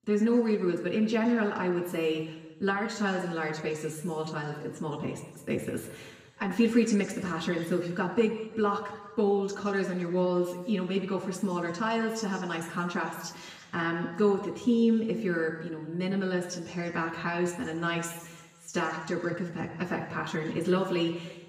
There's no real rules, but in general, I would say large tiles in large spaces, small tiles in small p- spaces. And feel free to mix the patterns. So, if you've got big block, bold colors on your walls you know maybe go for smaller tiles to have a nice contrast um, go with the theme if you're you know minimalist and paired back house then a nice stacked or brick effect pattern is lovely